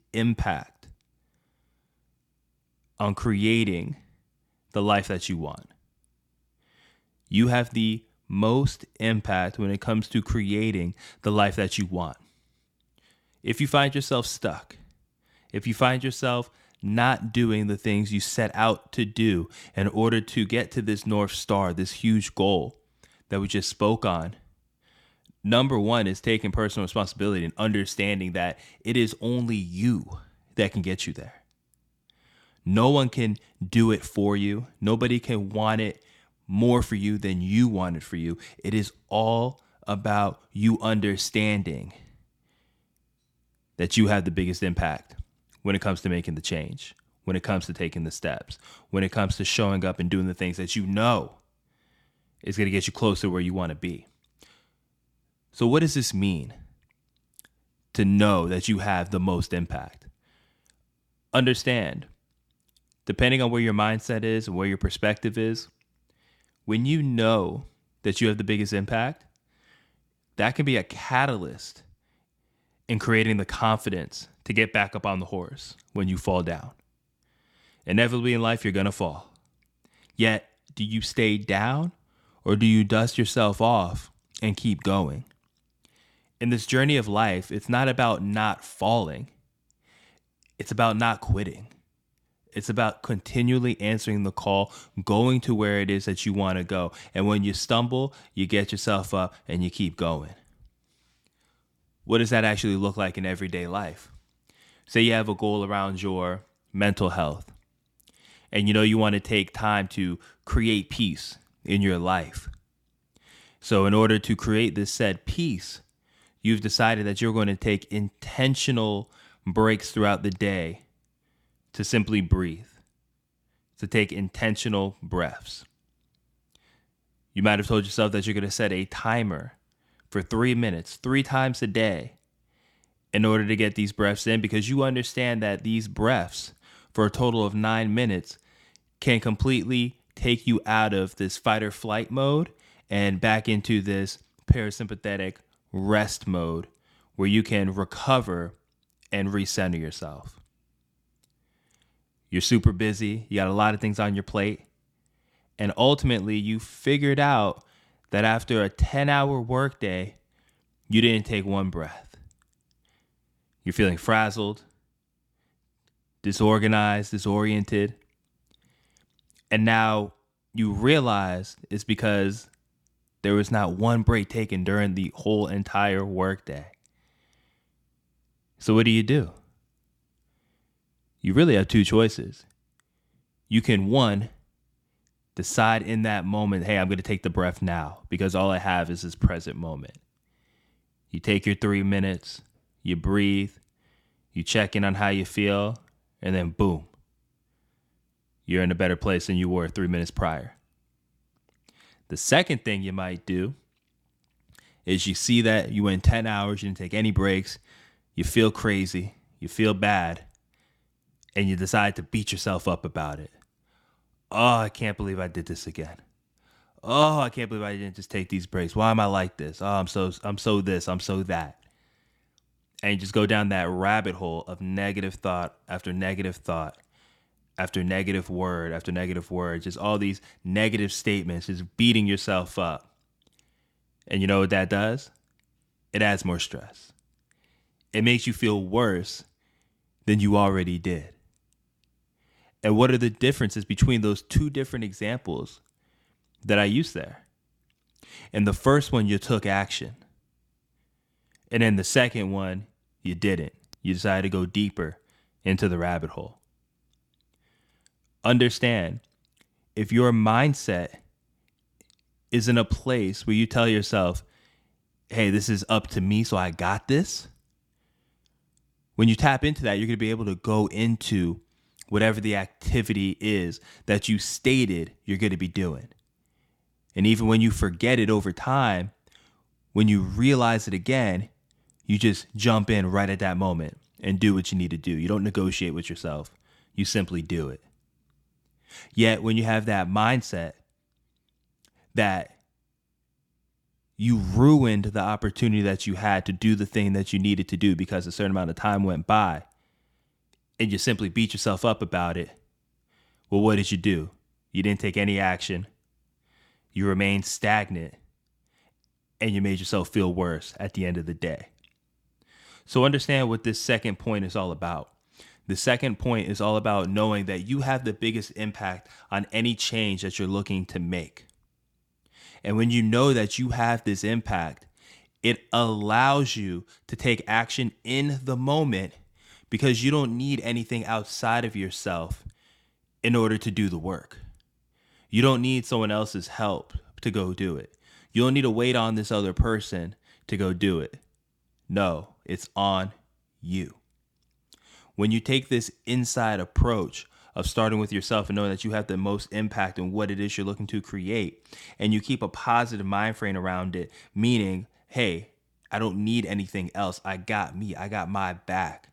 impact on creating the life that you want. You have the most impact when it comes to creating the life that you want. If you find yourself stuck, if you find yourself not doing the things you set out to do in order to get to this North Star, this huge goal that we just spoke on. Number one is taking personal responsibility and understanding that it is only you that can get you there. No one can do it for you. Nobody can want it more for you than you want it for you. It is all about you understanding that you have the biggest impact when it comes to making the change, when it comes to taking the steps, when it comes to showing up and doing the things that you know is going to get you closer to where you want to be. So, what does this mean to know that you have the most impact? Understand, depending on where your mindset is and where your perspective is, when you know that you have the biggest impact, that can be a catalyst in creating the confidence to get back up on the horse when you fall down. Inevitably in life, you're going to fall. Yet, do you stay down or do you dust yourself off and keep going? In this journey of life, it's not about not falling. It's about not quitting. It's about continually answering the call, going to where it is that you want to go. And when you stumble, you get yourself up and you keep going. What does that actually look like in everyday life? Say you have a goal around your mental health, and you know you want to take time to create peace in your life. So, in order to create this said peace, You've decided that you're going to take intentional breaks throughout the day to simply breathe, to take intentional breaths. You might have told yourself that you're going to set a timer for three minutes, three times a day, in order to get these breaths in, because you understand that these breaths for a total of nine minutes can completely take you out of this fight or flight mode and back into this parasympathetic rest mode where you can recover and recenter yourself you're super busy you got a lot of things on your plate and ultimately you figured out that after a 10-hour work day you didn't take one breath you're feeling frazzled disorganized disoriented and now you realize it's because there was not one break taken during the whole entire work day so what do you do you really have two choices you can one decide in that moment hey i'm going to take the breath now because all i have is this present moment you take your 3 minutes you breathe you check in on how you feel and then boom you're in a better place than you were 3 minutes prior the second thing you might do is you see that you went 10 hours you didn't take any breaks you feel crazy you feel bad and you decide to beat yourself up about it oh i can't believe i did this again oh i can't believe i didn't just take these breaks why am i like this oh i'm so i'm so this i'm so that and you just go down that rabbit hole of negative thought after negative thought after negative word after negative words, just all these negative statements, just beating yourself up. And you know what that does? It adds more stress. It makes you feel worse than you already did. And what are the differences between those two different examples that I use there? In the first one, you took action. And in the second one, you didn't. You decided to go deeper into the rabbit hole. Understand if your mindset is in a place where you tell yourself, Hey, this is up to me, so I got this. When you tap into that, you're going to be able to go into whatever the activity is that you stated you're going to be doing. And even when you forget it over time, when you realize it again, you just jump in right at that moment and do what you need to do. You don't negotiate with yourself, you simply do it. Yet, when you have that mindset that you ruined the opportunity that you had to do the thing that you needed to do because a certain amount of time went by and you simply beat yourself up about it, well, what did you do? You didn't take any action, you remained stagnant, and you made yourself feel worse at the end of the day. So, understand what this second point is all about. The second point is all about knowing that you have the biggest impact on any change that you're looking to make. And when you know that you have this impact, it allows you to take action in the moment because you don't need anything outside of yourself in order to do the work. You don't need someone else's help to go do it. You don't need to wait on this other person to go do it. No, it's on you. When you take this inside approach of starting with yourself and knowing that you have the most impact in what it is you're looking to create, and you keep a positive mind frame around it, meaning, hey, I don't need anything else. I got me, I got my back.